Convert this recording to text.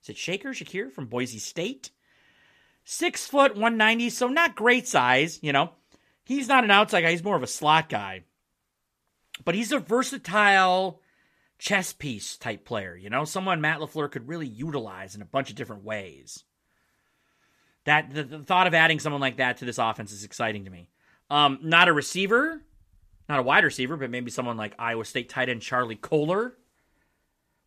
Is it Shaker Shakir from Boise State? Six foot, 190, so not great size, you know. He's not an outside guy, he's more of a slot guy. But he's a versatile chess piece type player, you know, someone Matt LaFleur could really utilize in a bunch of different ways. That the, the thought of adding someone like that to this offense is exciting to me. Um, not a receiver, not a wide receiver, but maybe someone like Iowa State tight end Charlie Kohler.